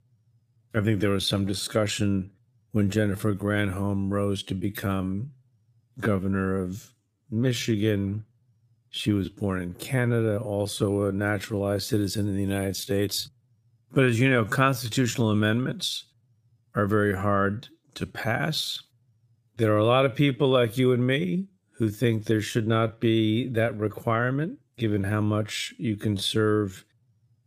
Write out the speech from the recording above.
I think there was some discussion when Jennifer Granholm rose to become governor of Michigan. She was born in Canada, also a naturalized citizen in the United States. But as you know, constitutional amendments are very hard to pass. There are a lot of people like you and me who think there should not be that requirement given how much you can serve